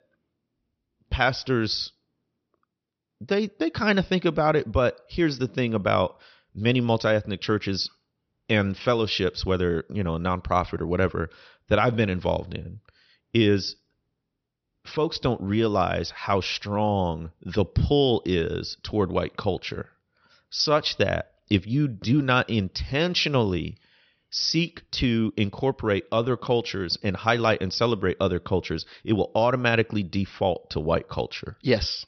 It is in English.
pastors. They, they kind of think about it, but here's the thing about many multi-ethnic churches and fellowships, whether you know, a nonprofit or whatever, that I've been involved in, is folks don't realize how strong the pull is toward white culture, such that if you do not intentionally seek to incorporate other cultures and highlight and celebrate other cultures it will automatically default to white culture yes